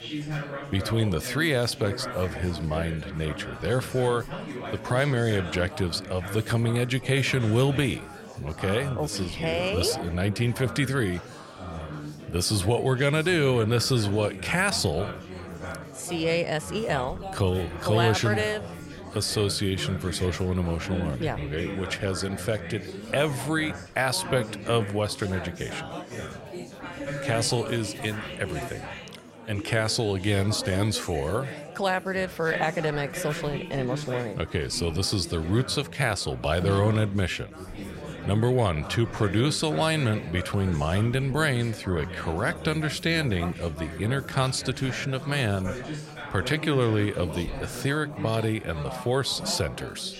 Between the three aspects of his mind nature. Therefore, the primary objectives of the coming education will be okay, okay. this is this, in 1953. This is what we're gonna do, and this is what Castle C A S E L, Co- Collaborative Coalition Association for Social and Emotional Learning, yeah. okay, which has infected every aspect of Western education. Castle is in everything. And Castle again stands for Collaborative for Academic Social and Emotional Learning. Okay, so this is the roots of Castle by their own admission. Number one, to produce alignment between mind and brain through a correct understanding of the inner constitution of man, particularly of the etheric body and the force centers.